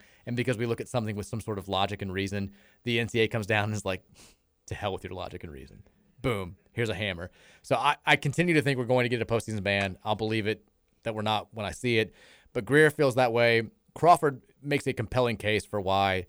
and because we look at something with some sort of logic and reason, the N C A comes down and is like, to hell with your logic and reason. Boom! Here's a hammer. So I, I continue to think we're going to get a postseason ban. I'll believe it that we're not when I see it. But Greer feels that way. Crawford makes a compelling case for why. I